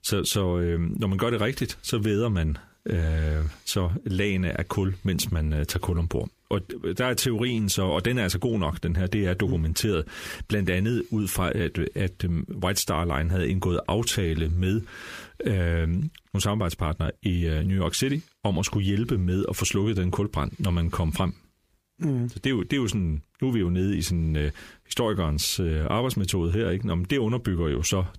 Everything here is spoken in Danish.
Så, så øh, når man gør det rigtigt, så veder man øh, så lagene af kul, mens man øh, tager kul ombord. Og der er teorien så, og den er altså god nok, den her, det er dokumenteret blandt andet ud fra, at at White Star Line havde indgået aftale med øh, nogle samarbejdspartnere i øh, New York City, om at skulle hjælpe med at få slukket den kulbrand, når man kom frem. Mm. Så det er, jo, det er jo sådan, nu er vi jo nede i sådan øh, historikernes øh, arbejdsmetode her, ikke? Nå, men det underbygger jo så